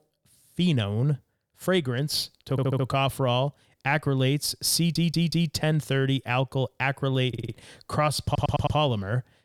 fragrance, tocopherol, acrylates, C1030 alkyl acrylate cross polymer,